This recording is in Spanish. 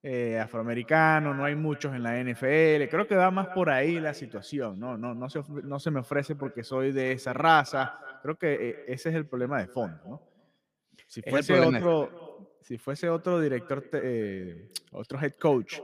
eh, afroamericano, no hay muchos en la NFL, creo que va más por ahí la situación, ¿no? No, no, no, se, no se me ofrece porque soy de esa raza, creo que ese es el problema de fondo, ¿no? Si fuese, ¿El otro, si fuese otro director, te, eh, otro head coach